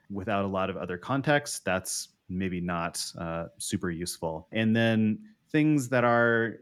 without a lot of other context that's maybe not uh, super useful and then things that are